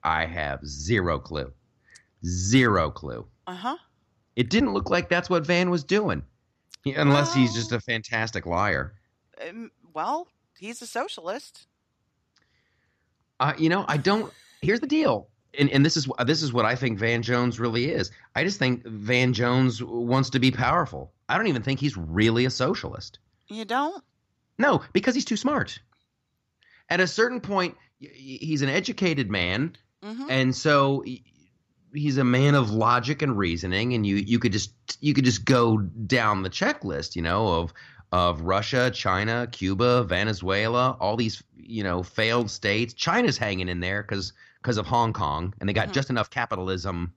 "I have zero clue." Zero clue. Uh-huh. It didn't look like that's what Van was doing. Unless well, he's just a fantastic liar. Um, well, he's a socialist. Uh you know, I don't Here's the deal and and this is this is what I think Van Jones really is. I just think Van Jones wants to be powerful. I don't even think he's really a socialist. you don't no because he's too smart at a certain point he's an educated man mm-hmm. and so he's a man of logic and reasoning and you you could just you could just go down the checklist you know of of russia china Cuba Venezuela all these you know, failed states. China's hanging in there because cause of Hong Kong, and they got mm-hmm. just enough capitalism.